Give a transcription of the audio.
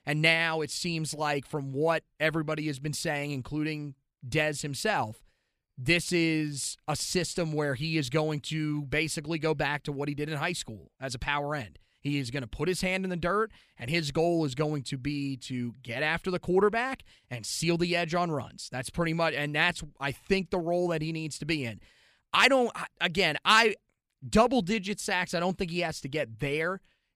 and now it seems like from what everybody has been saying including dez himself this is a system where he is going to basically go back to what he did in high school as a power end he is going to put his hand in the dirt and his goal is going to be to get after the quarterback and seal the edge on runs that's pretty much and that's i think the role that he needs to be in i don't again i double digit sacks i don't think he has to get there